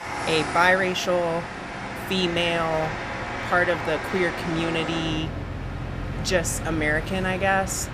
a biracial, female, part of the queer community, just American, I guess.